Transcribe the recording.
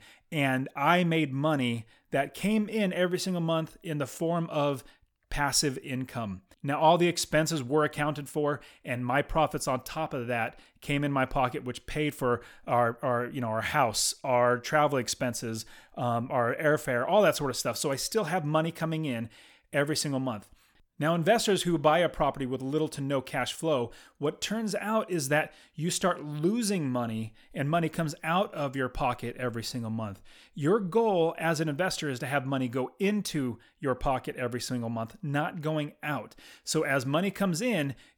and I made money that came in every single month in the form of. Passive income now, all the expenses were accounted for, and my profits on top of that came in my pocket, which paid for our, our you know our house, our travel expenses, um, our airfare, all that sort of stuff. so I still have money coming in every single month. Now investors who buy a property with little to no cash flow, what turns out is that you start losing money and money comes out of your pocket every single month. Your goal as an investor is to have money go into your pocket every single month, not going out. So as money comes in,